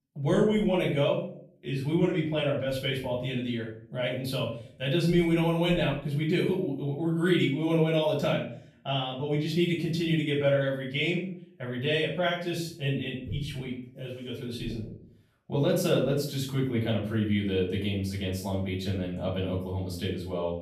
where we want to go is we want to be playing our best baseball at the end of the year. Right. And so that doesn't mean we don't want to win now because we do. We're greedy. We want to win all the time. Uh, but we just need to continue to get better every game, every day at practice and, and each week as we go through the season well let's uh, let's just quickly kind of preview the the games against long beach and then up in oklahoma state as well